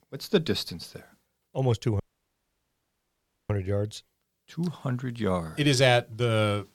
what's the distance there almost two hundred yards two hundred yards it is at the